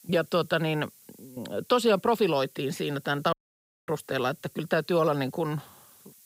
Ja tuota niin, tosiaan profiloitiin siinä tämän taustakuvan perusteella, että kyllä täytyy olla niin kuin,